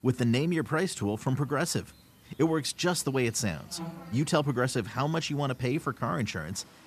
with the Name Your Price tool from Progressive. It works just the way it sounds. You tell Progressive how much you want to pay for car insurance,